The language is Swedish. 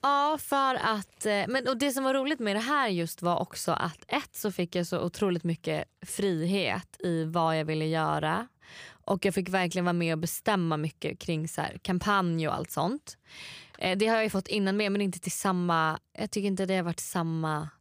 Ja, uh, för att uh, men, och det som var roligt med det här just var också att ett så fick jag så otroligt mycket frihet i vad jag ville göra. Och jag fick verkligen vara med och bestämma mycket kring så här, kampanj och allt sånt. Uh, det har jag ju fått innan med men inte till samma, jag tycker inte det har varit samma,